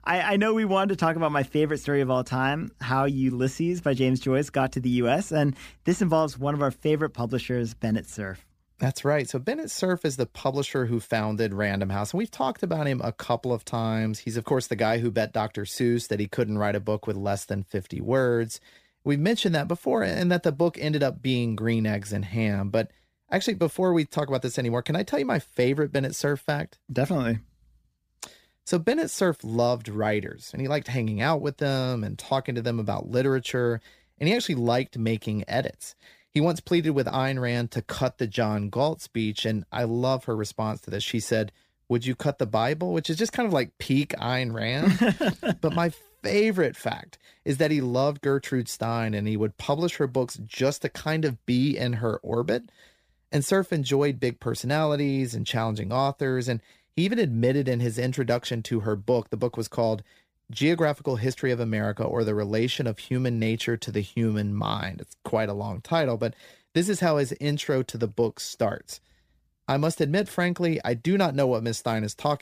I, I know we wanted to talk about my favorite story of all time, how Ulysses by James Joyce got to the U.S. And this involves one of our favorite publishers, Bennett Cerf. That's right. So, Bennett Cerf is the publisher who founded Random House. And we've talked about him a couple of times. He's, of course, the guy who bet Dr. Seuss that he couldn't write a book with less than 50 words. We've mentioned that before and that the book ended up being Green Eggs and Ham. But actually, before we talk about this anymore, can I tell you my favorite Bennett Cerf fact? Definitely. So, Bennett Cerf loved writers and he liked hanging out with them and talking to them about literature. And he actually liked making edits. He once pleaded with Ayn Rand to cut the John Galt speech. And I love her response to this. She said, Would you cut the Bible? Which is just kind of like peak Ayn Rand. but my favorite fact is that he loved Gertrude Stein and he would publish her books just to kind of be in her orbit. And Cerf enjoyed big personalities and challenging authors. And he even admitted in his introduction to her book, the book was called. Geographical History of America, or the Relation of Human Nature to the Human Mind. It's quite a long title, but this is how his intro to the book starts. I must admit, frankly, I do not know what Miss Stein is